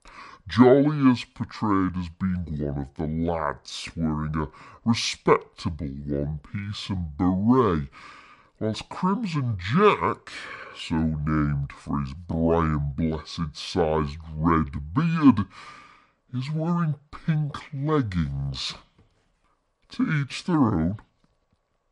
Jolly is portrayed as being one of the lads, wearing a respectable One Piece and beret, whilst Crimson Jack, so named for his Brian Blessed sized red beard, is wearing pink leggings to each their own.